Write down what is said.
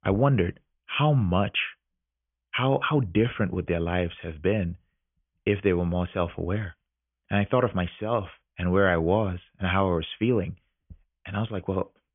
I wondered how much how how different would their lives have been if they were more self-aware? And I thought of myself and where I was and how I was feeling. And I was like, well,